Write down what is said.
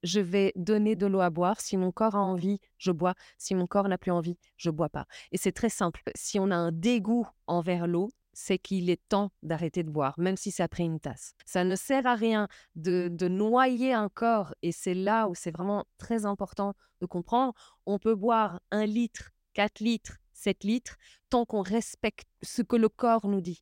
Je vais donner de l'eau à boire. Si mon corps a envie, je bois. Si mon corps n'a plus envie, je ne bois pas. Et c'est très simple. Si on a un dégoût envers l'eau, c'est qu'il est temps d'arrêter de boire, même si ça après une tasse. Ça ne sert à rien de, de noyer un corps. Et c'est là où c'est vraiment très important de comprendre. On peut boire un litre, quatre litres. 7 litres, tant qu'on respecte ce que le corps nous dit.